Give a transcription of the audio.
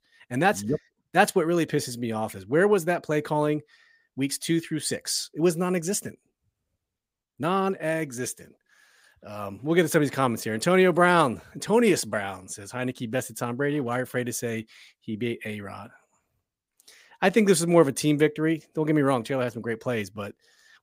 And that's yep. that's what really pisses me off is where was that play calling weeks two through six? It was non existent, non existent. Um, We'll get to some of these comments here. Antonio Brown, Antonius Brown says Heineke bested Tom Brady. Why are you afraid to say he beat a Rod? I think this is more of a team victory. Don't get me wrong; Taylor has some great plays, but